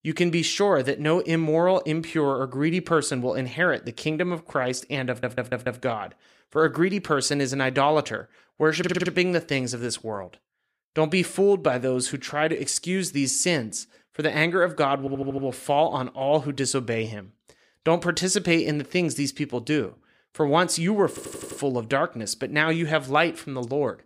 You can be sure that no immoral, impure, or greedy person will inherit the kingdom of Christ and of God, for a greedy person is an idolater, worshipping the things of this world. Don't be fooled by those who try to excuse these sins, for the anger of God will fall on all who disobey him. Don't participate in the things these people do. For once you were full of darkness, but now you have light from the Lord.